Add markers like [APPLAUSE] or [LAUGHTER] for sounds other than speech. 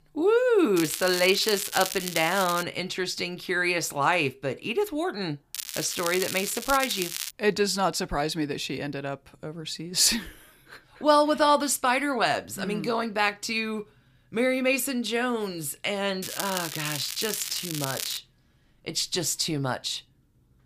woo, salacious up and down, interesting, curious life. But Edith Wharton, a story that may surprise you. It does not surprise me that she ended up overseas. [LAUGHS] well with all the spider webs i mm-hmm. mean going back to mary mason jones and oh gosh just too much it's just too much